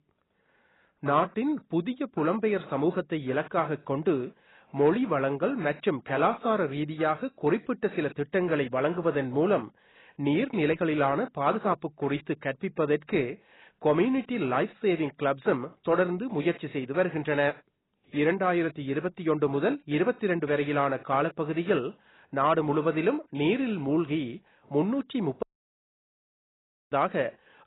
நாட்டின் புதிய புலம்பெயர் சமூகத்தை இலக்காகக் கொண்டு மொழி வளங்கள் மற்றும் கலாசார ரீதியாக குறிப்பிட்ட சில திட்டங்களை வழங்குவதன் மூலம் நீர்நிலைகளிலான பாதுகாப்பு குறித்து கற்பிப்பதற்கு கொம்யூனிட்டி லைஃப் சேவிங் கிளப்ஸும் தொடர்ந்து முயற்சி செய்து வருகின்றன ஒன்று முதல் இருபத்தி இரண்டு வரையிலான காலப்பகுதியில் நாடு முழுவதிலும் நீரில் மூழ்கி முன்னூற்றி முப்பத்தி உயிரிழந்துள்ளதாக